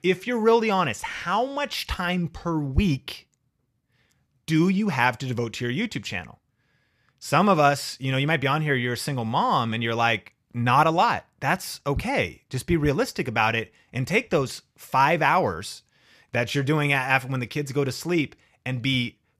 if you're really honest, how much time per week do you have to devote to your YouTube channel? Some of us, you know, you might be on here. You're a single mom, and you're like, not a lot. That's okay. Just be realistic about it, and take those five hours that you're doing after when the kids go to sleep, and be